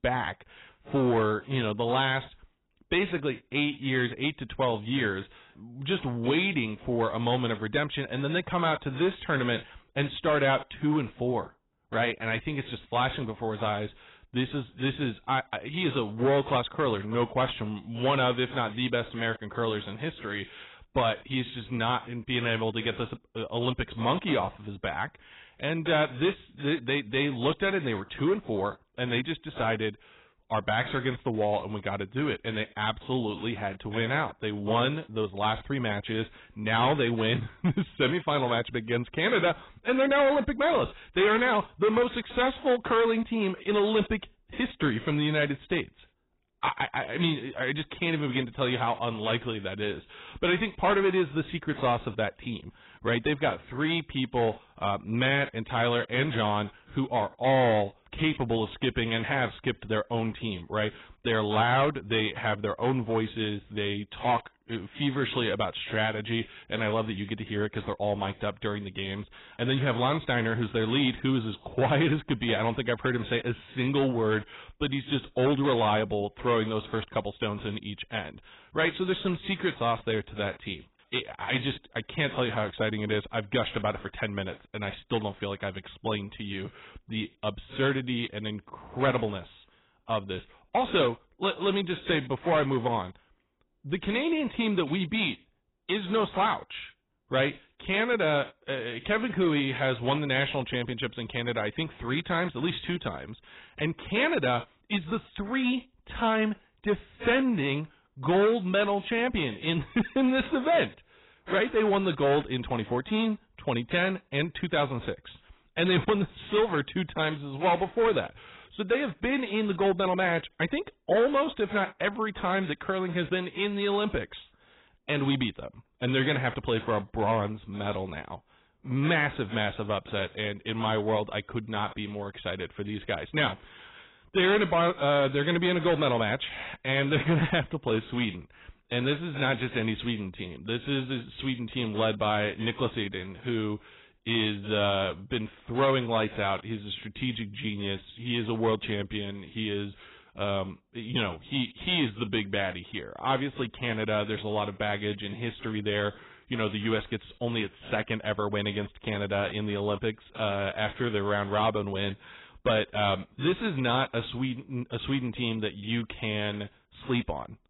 back for you know the last basically eight years, eight to twelve years, just waiting for a moment of redemption, and then they come out to this tournament and start out two and four, right? And I think it's just flashing before his eyes. This is this is he is a world class curler, no question, one of if not the best American curlers in history, but he's just not in being able to get this Olympics monkey off of his back and uh, this they they looked at it and they were two and four and they just decided our backs are against the wall and we got to do it and they absolutely had to win out they won those last three matches now they win the semifinal match against canada and they're now olympic medalists they are now the most successful curling team in olympic history from the united states i i mean i just can't even begin to tell you how unlikely that is but i think part of it is the secret sauce of that team right they've got three people uh, matt and tyler and john who are all capable of skipping and have skipped their own team, right? They're loud. They have their own voices. They talk feverishly about strategy. And I love that you get to hear it because they're all mic'd up during the games. And then you have Lon Steiner, who's their lead, who is as quiet as could be. I don't think I've heard him say a single word, but he's just old reliable throwing those first couple stones in each end, right? So there's some secret sauce there to that team. It, i just i can't tell you how exciting it is i've gushed about it for 10 minutes and i still don't feel like i've explained to you the absurdity and incredibleness of this also let, let me just say before i move on the canadian team that we beat is no slouch right canada uh, kevin Cooey has won the national championships in canada i think three times at least two times and canada is the three time defending Gold medal champion in in this event, right? They won the gold in 2014, 2010, and 2006, and they won the silver two times as well before that. So they have been in the gold medal match, I think, almost if not every time that curling has been in the Olympics. And we beat them, and they're going to have to play for a bronze medal now. Massive, massive upset. And in my world, I could not be more excited for these guys now. They're in a uh, they're going to be in a gold medal match, and they're going to have to play Sweden. And this is not just any Sweden team. This is a Sweden team led by Niklas Edin, who is uh, been throwing lights out. He's a strategic genius. He is a world champion. He is, um, you know, he, he is the big baddie here. Obviously, Canada. There's a lot of baggage and history there. You know, the U.S. gets only its second ever win against Canada in the Olympics uh, after the round robin win. But um, this is not a Sweden a Sweden team that you can sleep on